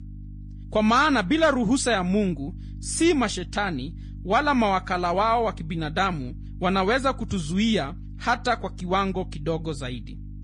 kwa maana bila ruhusa ya mungu si mashetani wala mawakala wao wa kibinadamu wanaweza kutuzuia hata kwa kiwango kidogo zaidi